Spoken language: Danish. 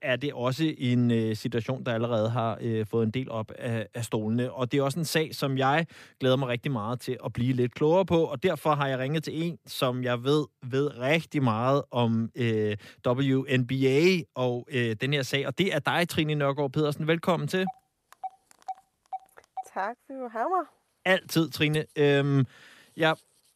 er det også en øh, situation, der allerede har øh, fået en del op af, af stolene. Og det er også en sag, som jeg glæder mig rigtig meget til at blive lidt klogere på. Og derfor har jeg ringet til en, som jeg ved ved rigtig meget om øh, WNBA og øh, den her sag. Og det er dig, Trine Nørgaard Pedersen. Velkommen til. Tak for mig. Altid, Trine. Øhm, ja,